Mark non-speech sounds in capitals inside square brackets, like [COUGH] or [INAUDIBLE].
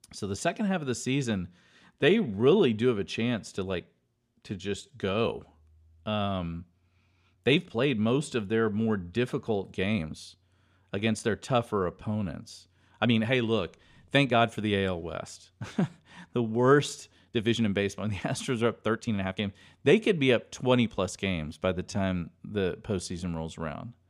so the second half of the season they really do have a chance to like to just go um They've played most of their more difficult games against their tougher opponents. I mean, hey, look, thank God for the AL West. [LAUGHS] the worst division in baseball. And the Astros are up 13 and a half games. They could be up 20 plus games by the time the postseason rolls around.